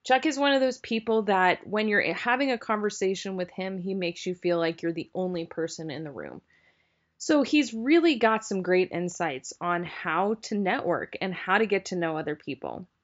Chuck is one of those people that when you're having a conversation with him, he makes you feel like you're the only person in the room. So he's really got some great insights on how to network and how to get to know other people.